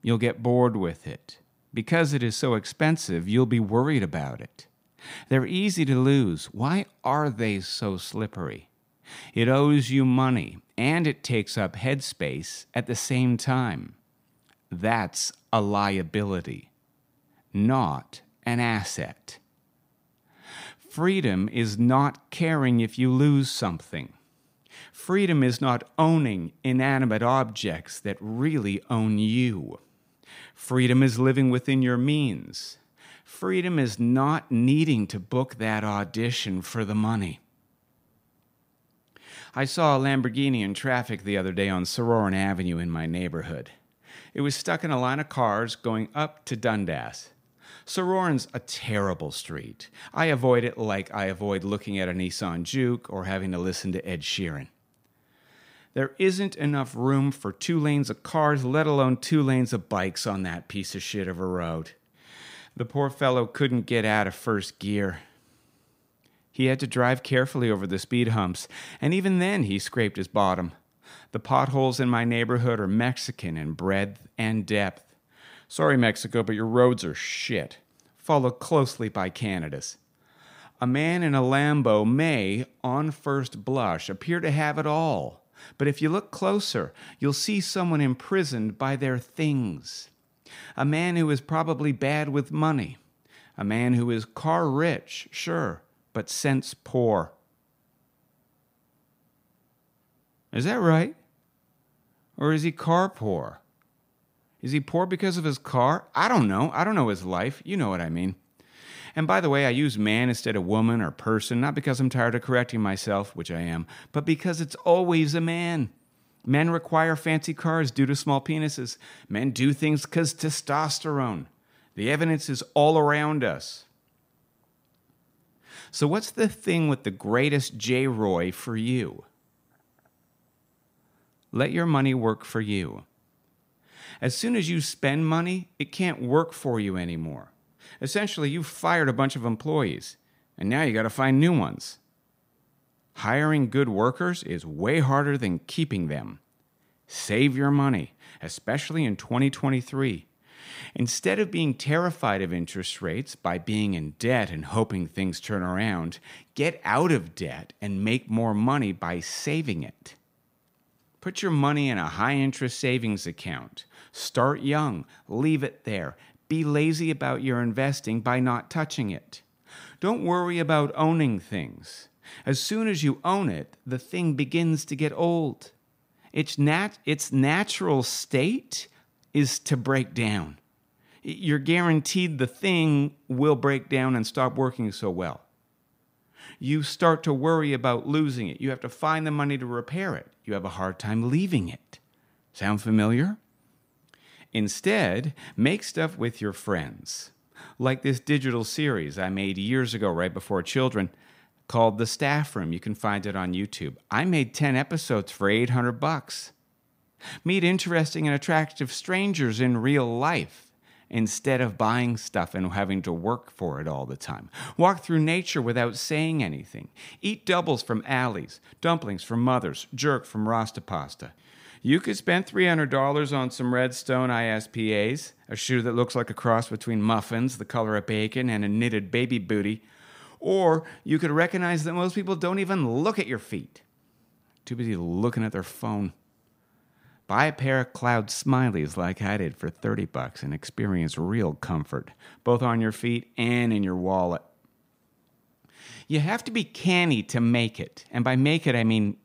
you'll get bored with it because it is so expensive you'll be worried about it they're easy to lose why are they so slippery. It owes you money and it takes up headspace at the same time. That's a liability, not an asset. Freedom is not caring if you lose something. Freedom is not owning inanimate objects that really own you. Freedom is living within your means. Freedom is not needing to book that audition for the money. I saw a Lamborghini in traffic the other day on Sororan Avenue in my neighborhood. It was stuck in a line of cars going up to Dundas. Sororan's a terrible street. I avoid it like I avoid looking at a Nissan Juke or having to listen to Ed Sheeran. There isn't enough room for two lanes of cars, let alone two lanes of bikes, on that piece of shit of a road. The poor fellow couldn't get out of first gear. He had to drive carefully over the speed humps, and even then he scraped his bottom. The potholes in my neighborhood are Mexican in breadth and depth. Sorry, Mexico, but your roads are shit. Follow closely by Canada's. A man in a Lambo may, on first blush, appear to have it all, but if you look closer, you'll see someone imprisoned by their things. A man who is probably bad with money. A man who is car rich, sure but sense poor Is that right or is he car poor Is he poor because of his car I don't know I don't know his life you know what I mean And by the way I use man instead of woman or person not because I'm tired of correcting myself which I am but because it's always a man Men require fancy cars due to small penises men do things cuz testosterone The evidence is all around us so what's the thing with the greatest J. Roy for you? Let your money work for you. As soon as you spend money, it can't work for you anymore. Essentially, you've fired a bunch of employees, and now you got to find new ones. Hiring good workers is way harder than keeping them. Save your money, especially in 2023. Instead of being terrified of interest rates by being in debt and hoping things turn around, get out of debt and make more money by saving it. Put your money in a high interest savings account. Start young. Leave it there. Be lazy about your investing by not touching it. Don't worry about owning things. As soon as you own it, the thing begins to get old. Its, nat- its natural state is to break down. You're guaranteed the thing will break down and stop working so well. You start to worry about losing it. You have to find the money to repair it. You have a hard time leaving it. Sound familiar? Instead, make stuff with your friends, like this digital series I made years ago, right before children, called The Staff Room. You can find it on YouTube. I made 10 episodes for 800 bucks. Meet interesting and attractive strangers in real life instead of buying stuff and having to work for it all the time walk through nature without saying anything eat doubles from alleys dumplings from mothers jerk from rasta pasta you could spend $300 on some redstone ispas a shoe that looks like a cross between muffins the color of bacon and a knitted baby booty or you could recognize that most people don't even look at your feet too busy looking at their phone Buy a pair of cloud smileys like I did for 30 bucks and experience real comfort, both on your feet and in your wallet. You have to be canny to make it, and by make it, I mean